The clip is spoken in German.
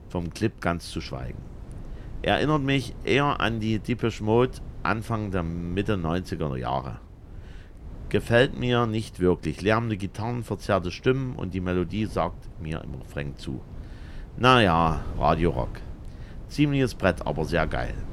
vom Clip ganz zu schweigen. erinnert mich eher an die Deepish Mode Anfang der Mitte 90er Jahre. Gefällt mir nicht wirklich. Lärmende Gitarren, verzerrte Stimmen und die Melodie sagt mir immer fremd zu. Naja, Radio Rock. Ziemliches Brett, aber sehr geil.